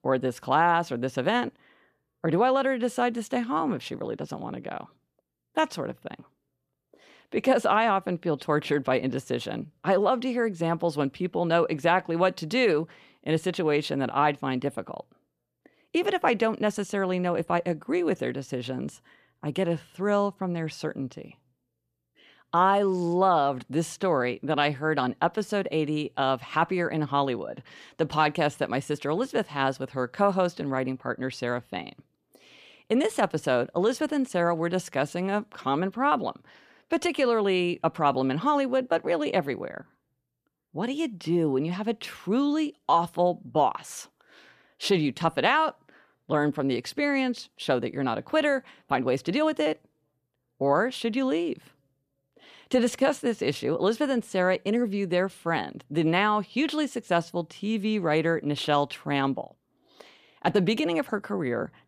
or this class, or this event? Or do I let her decide to stay home if she really doesn't want to go? That sort of thing. Because I often feel tortured by indecision. I love to hear examples when people know exactly what to do in a situation that I'd find difficult. Even if I don't necessarily know if I agree with their decisions, I get a thrill from their certainty. I loved this story that I heard on episode 80 of Happier in Hollywood, the podcast that my sister Elizabeth has with her co host and writing partner, Sarah Fain. In this episode, Elizabeth and Sarah were discussing a common problem. Particularly a problem in Hollywood, but really everywhere. What do you do when you have a truly awful boss? Should you tough it out, learn from the experience, show that you're not a quitter, find ways to deal with it? Or should you leave? To discuss this issue, Elizabeth and Sarah interview their friend, the now hugely successful TV writer, Nichelle Tramble. At the beginning of her career,